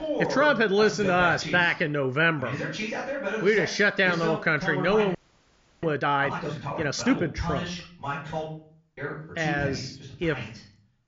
if Trump had listened to us back in November, we'd have shut down the whole country. No one would have died. You know, stupid Trump. As if